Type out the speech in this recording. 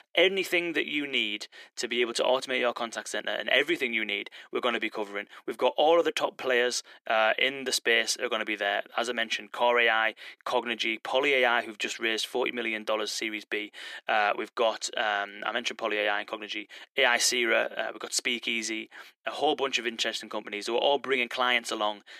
anything that you you need to be able to automate your contact center and everything you need, we're going to be covering. We've got all of the top players uh, in the space are going to be there. As I mentioned, Core AI, Cognigy, Poly AI, who've just raised $40 million, Series B. Uh, we've got, um, I mentioned Polyai and Cognigy, AI Sierra, uh, we've got Speakeasy, a whole bunch of interesting companies who are all bringing clients along